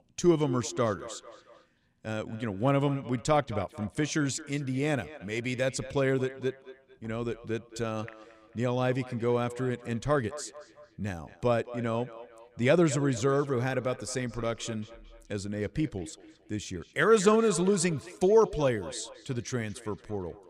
Two of them are starters. Uh, you know, one of them we talked about from Fishers, Indiana. Maybe that's a player that that you know that that. Uh, Neil Ivey can go after it and targets now. But, you know, the others are reserve who had about the same production as an a of Peoples this year. Arizona's losing four players to the transfer portal.